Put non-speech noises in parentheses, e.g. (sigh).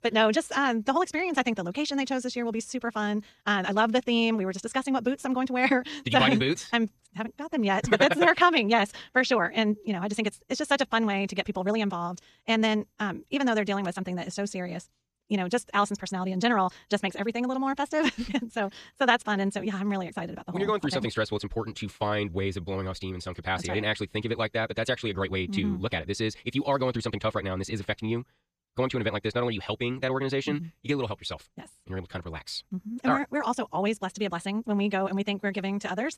but no just um, the whole experience i think the location they chose this year will be super fun um, i love the theme we were just discussing what boots i'm going to wear (laughs) did you so, buy any boots i haven't got them yet but that's, (laughs) they're coming yes for sure and you know i just think it's it's just such a fun way to get people really involved and then um, even though they're dealing with something that is so serious you know, just Allison's personality in general just makes everything a little more festive. (laughs) and so, so that's fun. And so, yeah, I'm really excited about the. whole When you're going through thing. something stressful, it's important to find ways of blowing off steam in some capacity. That's right. I didn't actually think of it like that, but that's actually a great way to mm-hmm. look at it. This is if you are going through something tough right now, and this is affecting you. Going to an event like this, not only are you helping that organization, mm-hmm. you get a little help yourself. Yes. And you're able to kind of relax. Mm-hmm. And we're, right. we're also always blessed to be a blessing when we go and we think we're giving to others,